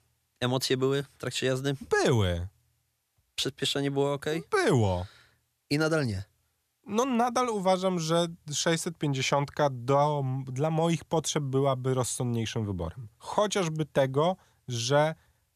Emocje były w trakcie jazdy? Były. Przyspieszenie było OK? Było. I nadal nie. No, nadal uważam, że 650 do, dla moich potrzeb byłaby rozsądniejszym wyborem. Chociażby tego, że